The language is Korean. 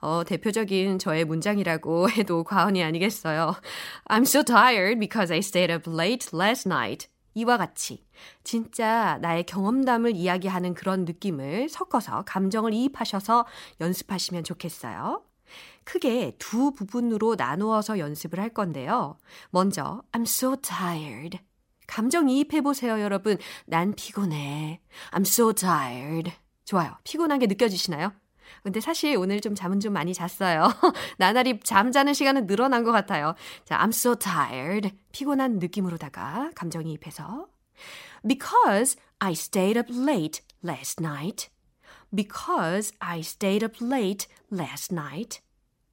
어, 대표적인 저의 문장이라고 해도 과언이 아니겠어요. I'm so tired because I stayed up late last night. 이와 같이. 진짜 나의 경험담을 이야기하는 그런 느낌을 섞어서 감정을 이입하셔서 연습하시면 좋겠어요. 크게 두 부분으로 나누어서 연습을 할 건데요. 먼저, I'm so tired. 감정 이입해 보세요, 여러분. 난 피곤해. I'm so tired. 좋아요. 피곤한 게 느껴지시나요? 근데 사실 오늘 좀 잠은 좀 많이 잤어요. 나날이 잠자는 시간은 늘어난 것 같아요. 자, i'm so tired 피곤한 느낌으로다가 감정이 입해서 because i stayed up late last night because i stayed up late last night